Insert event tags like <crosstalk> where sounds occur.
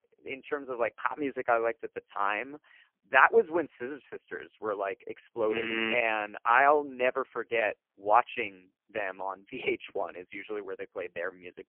in terms of like pop music i liked at the time that was when Scissor Sisters were like exploding <clears throat> and I'll never forget watching them on VH1 is usually where they played their music